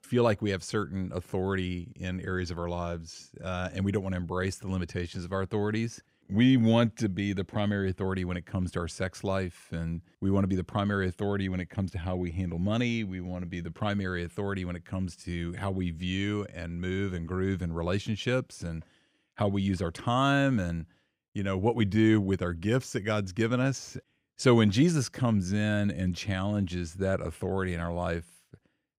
feel like we have certain authority in areas of our lives uh, and we don't want to embrace the limitations of our authorities. We want to be the primary authority when it comes to our sex life and we want to be the primary authority when it comes to how we handle money, we want to be the primary authority when it comes to how we view and move and groove in relationships and how we use our time and you know what we do with our gifts that God's given us. So when Jesus comes in and challenges that authority in our life,